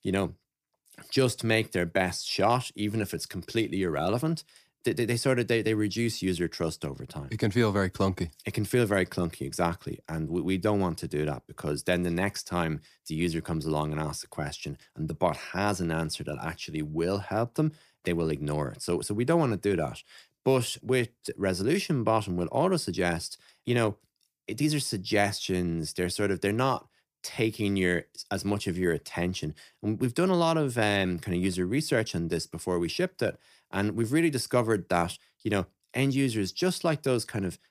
you know just make their best shot even if it's completely irrelevant they, they, they sort of they, they reduce user trust over time it can feel very clunky it can feel very clunky exactly and we, we don't want to do that because then the next time the user comes along and asks a question and the bot has an answer that actually will help them they will ignore it so so we don't want to do that but with resolution bottom will auto suggest you know these are suggestions they're sort of they're not taking your as much of your attention. And we've done a lot of um kind of user research on this before we shipped it. And we've really discovered that, you know, end users just like those kind of